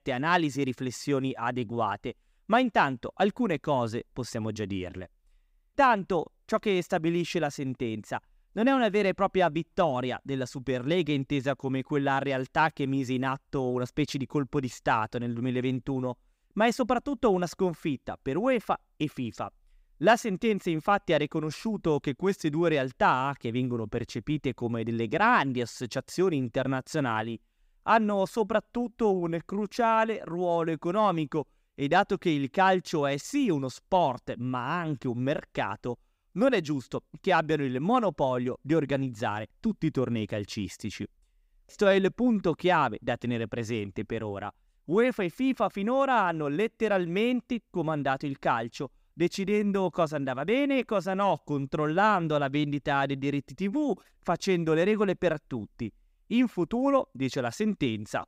analisi e riflessioni adeguate, ma intanto alcune cose possiamo già dirle. Tanto ciò che stabilisce la sentenza non è una vera e propria vittoria della Superlega intesa come quella realtà che mise in atto una specie di colpo di Stato nel 2021, ma è soprattutto una sconfitta per UEFA e FIFA. La sentenza, infatti, ha riconosciuto che queste due realtà, che vengono percepite come delle grandi associazioni internazionali, hanno soprattutto un cruciale ruolo economico e dato che il calcio è sì uno sport, ma anche un mercato. Non è giusto che abbiano il monopolio di organizzare tutti i tornei calcistici. Questo è il punto chiave da tenere presente per ora. UEFA e FIFA finora hanno letteralmente comandato il calcio, decidendo cosa andava bene e cosa no, controllando la vendita dei diritti tv, facendo le regole per tutti. In futuro, dice la sentenza: